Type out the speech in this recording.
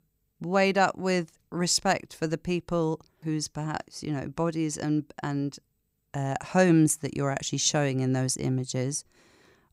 weighed up with respect for the people whose perhaps you know bodies and and uh, homes that you're actually showing in those images.